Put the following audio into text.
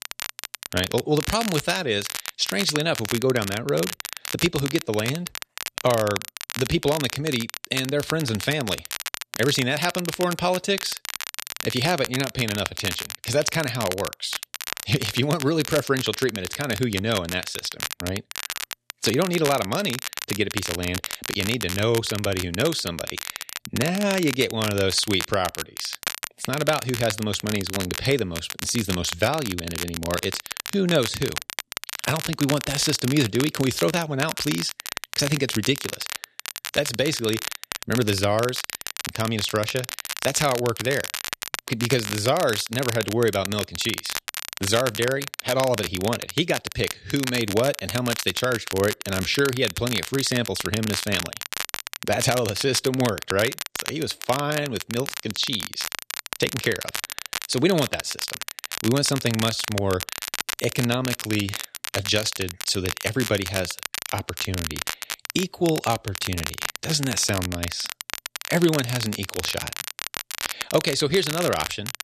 right well, well the problem with that is strangely enough if we go down that road the people who get the land are the people on the committee and their friends and family ever seen that happen before in politics if you haven't you're not paying enough attention because that's kind of how it works if you want really preferential treatment it's kind of who you know in that system right so you don't need a lot of money to get a piece of land, but you need to know somebody who knows somebody. Now you get one of those sweet properties. It's not about who has the most money, and is willing to pay the most and sees the most value in it anymore. It's who knows who. I don't think we want that system, either, do we? Can we throw that one out, please? Because I think it's ridiculous. That's basically remember the Czars in Communist Russia? That's how it worked there, Because the Czars never had to worry about milk and cheese. The czar of dairy had all of it he wanted. He got to pick who made what and how much they charged for it, and I'm sure he had plenty of free samples for him and his family. That's how the system worked, right? So he was fine with milk and cheese taken care of. So we don't want that system. We want something much more economically adjusted so that everybody has opportunity. Equal opportunity. Doesn't that sound nice? Everyone has an equal shot. Okay, so here's another option.